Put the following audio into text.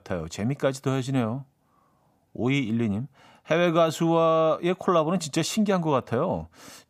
재미까지 더해지네요. 5212님, 해외 가수와의 콜라보는 진짜 신기한 것 같아요.